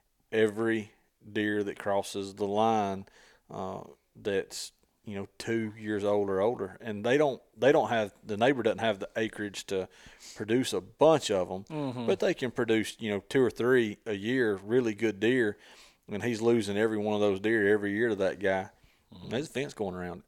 every deer that crosses the line uh that's you know two years old or older and they don't they don't have the neighbor doesn't have the acreage to produce a bunch of them mm-hmm. but they can produce you know two or three a year really good deer I and mean, he's losing every one of those deer every year to that guy mm-hmm. and there's a fence going around